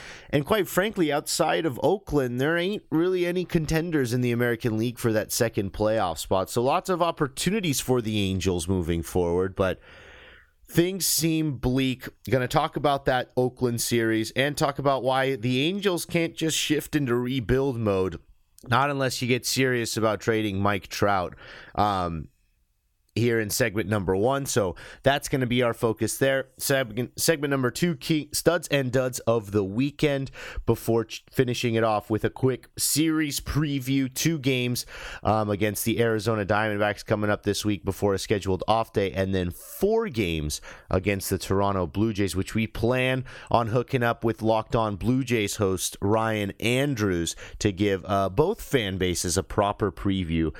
And quite frankly, outside of Oakland, there ain't really any contenders in the American League for that second playoff spot. So lots of opportunities for the Angels moving forward, but things seem bleak. Going to talk about that Oakland series and talk about why the Angels can't just shift into rebuild mode, not unless you get serious about trading Mike Trout um here in segment number one so that's gonna be our focus there segment, segment number two key studs and duds of the weekend before ch- finishing it off with a quick series preview two games um, against the arizona diamondbacks coming up this week before a scheduled off day and then Four games against the Toronto Blue Jays, which we plan on hooking up with Locked On Blue Jays host Ryan Andrews to give uh, both fan bases a proper preview